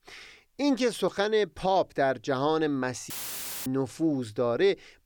اینکه سخن پاپ در جهان مسیحیت نفوذ داره